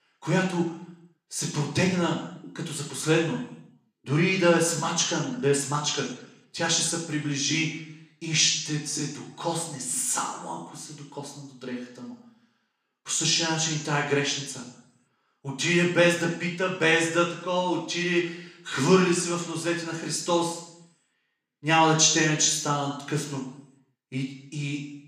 която се протегна като за последно. Дори и да е смачкан, да е смачкат, тя ще се приближи и ще се докосне само ако се докосна до дрехата му. По същия начин и тая грешница. Отиде без да пита, без да такова, отиде, хвърли се в нозете на Христос. Няма да четеме, че стана късно. и, и